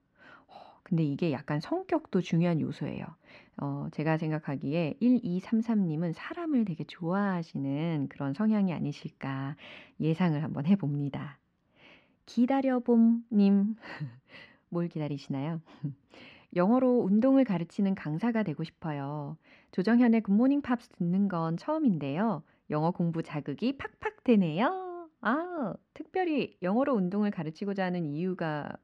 근데 이게 약간 성격도 중요한 요소예요. 어, 제가 생각하기에 1, 2, 3, 3님은 사람을 되게 좋아하시는 그런 성향이 아니실까 예상을 한번 해봅니다. 기다려봄님. 뭘 기다리시나요? 영어로 운동을 가르치는 강사가 되고 싶어요. 조정현의 굿모닝 팝스 듣는 건 처음인데요. 영어 공부 자극이 팍팍 되네요. 아, 특별히 영어로 운동을 가르치고자 하는 이유가